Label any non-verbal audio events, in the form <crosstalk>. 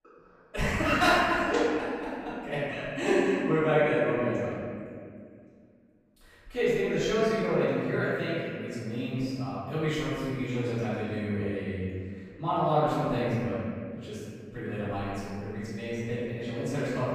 <laughs> okay. We'll be back then. Love you guys. Bye. Okay. It's the end of the show, so you know what I do here, I think, and read some names. Uh, it'll be short this week. Usually, sometimes I do a monologue or some things, but it's just... Pretty late on my end, so we're gonna read some names and thank NHL Insiders Club.